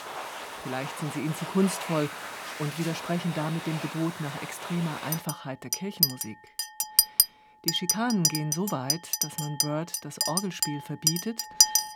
Vielleicht sind sie ihn zu kunstvoll und widersprechen damit dem Gebot nach extremer Einfachheit der Kirchenmusik. Die Schikanen gehen so weit, dass man Bird das Orgelspiel verbietet,